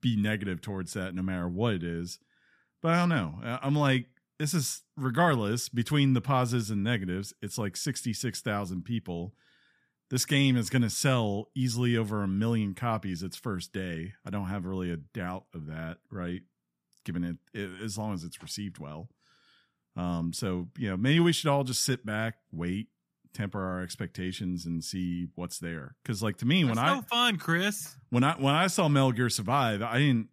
be negative towards that no matter what it is but i don't know i'm like this is regardless between the positives and negatives it's like 66000 people this game is going to sell easily over a million copies its first day i don't have really a doubt of that right given it, it as long as it's received well um so you know maybe we should all just sit back wait Temper our expectations and see what's there. Cause like to me there's when no I fun Chris when I when I saw Mel Gear Survive I didn't